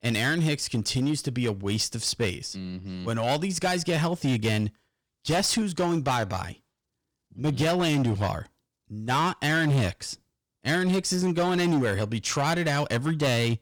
And Aaron Hicks continues to be a waste of space. Mm-hmm. When all these guys get healthy again, guess who's going bye bye? Miguel Andujar, not Aaron Hicks. Aaron Hicks isn't going anywhere. He'll be trotted out every day